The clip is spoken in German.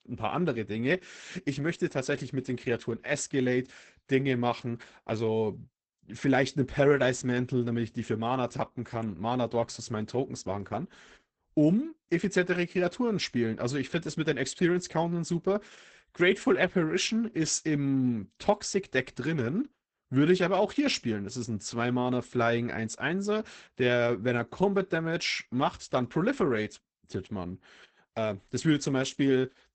ein paar andere Dinge. Ich möchte tatsächlich mit den Kreaturen Escalate Dinge machen. Also vielleicht eine Paradise Mantle, damit ich die für Mana tappen kann Mana-Dorks aus meinen Tokens machen kann um effizientere Kreaturen spielen. Also ich finde es mit den Experience Countern super. Grateful Apparition ist im Toxic Deck drinnen, würde ich aber auch hier spielen. Das ist ein Zweimana Flying 1-1er, der wenn er Combat Damage macht, dann tit man. Äh, das würde zum Beispiel